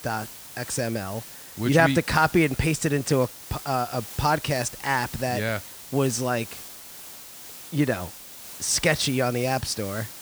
You'd have we, to copy and paste it into a a podcast app that yeah. was like, you know, sketchy on the App Store.